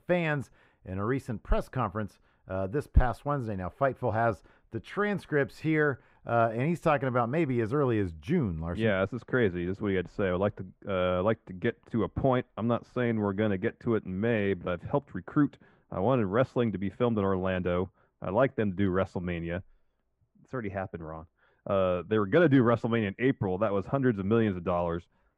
fans in a recent press conference uh, this past Wednesday. Now, Fightful has the transcripts here, uh, and he's talking about maybe as early as June, Larson. Yeah, this is crazy. This is what he had to say. I'd like, uh, like to get to a point. I'm not saying we're going to get to it in May, but I've helped recruit. I wanted wrestling to be filmed in Orlando. I'd like them to do WrestleMania. It's already happened, Ron. Uh, they were gonna do WrestleMania in April. That was hundreds of millions of dollars.